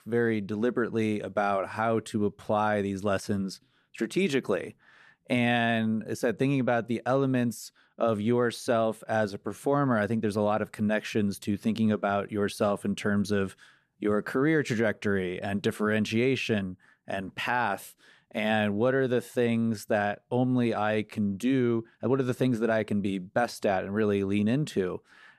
very deliberately about how to apply these lessons strategically. And I said, thinking about the elements of yourself as a performer, I think there's a lot of connections to thinking about yourself in terms of your career trajectory and differentiation and path. And what are the things that only I can do, and what are the things that I can be best at and really lean into?